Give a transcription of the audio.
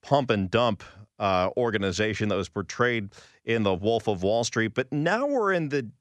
Pump and Dump uh, organization that was portrayed in The Wolf of Wall Street. But now we're in the